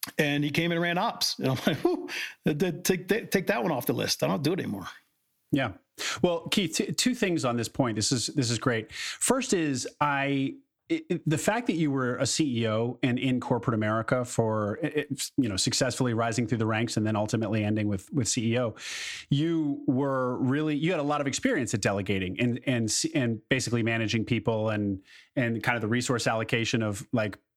and he came and ran ops. And I'm like, Ooh, "Take that one off the list. I don't do it anymore." Yeah. Well, Keith, two things on this point. This is this is great. First is I. The fact that you were a CEO and in corporate America for you know successfully rising through the ranks and then ultimately ending with with CEO, you were really you had a lot of experience at delegating and, and, and basically managing people and and kind of the resource allocation of like,